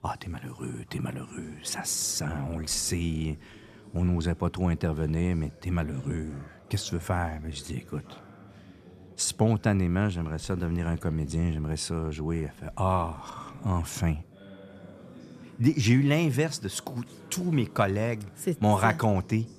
Ah, t'es malheureux, t'es malheureux, ça se sent, on le sait, on n'osait pas trop intervenir, mais t'es malheureux, qu'est-ce que tu veux faire mais Je dis, écoute, spontanément, j'aimerais ça devenir un comédien, j'aimerais ça jouer. Ah, oh, enfin. J'ai eu l'inverse de ce que tous mes collègues C'est m'ont ça. raconté,